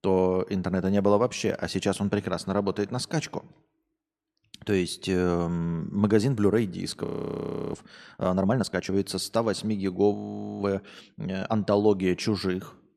то интернета не было вообще, а сейчас он прекрасно работает на скачку. То есть, магазин Blu-ray дисков нормально скачивается, 108-гиговая антология чужих.